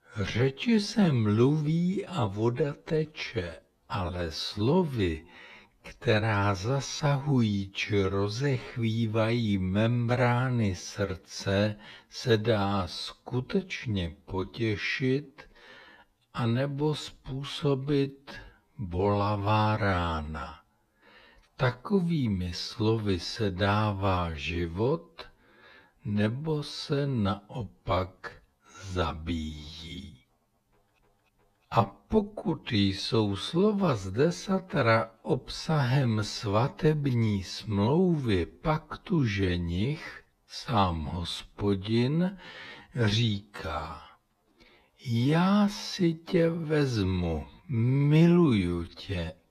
V řeči se mluví a voda teče, ale slovy, která zasahují či rozechvívají membrány srdce, se dá skutečně potěšit, anebo způsobit bolavá rána. Takovými slovy se dává život nebo se naopak zabíjí. A pokud jí jsou slova z desatera obsahem svatební smlouvy paktu ženich, sám Hospodin, říká: já si tě vezmu, miluju tě